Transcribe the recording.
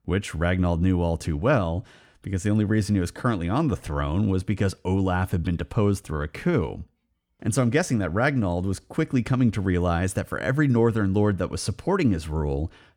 Which Ragnald knew all too well, because the only reason he was currently on the throne was because Olaf had been deposed through a coup. And so I'm guessing that Ragnald was quickly coming to realize that for every northern lord that was supporting his rule,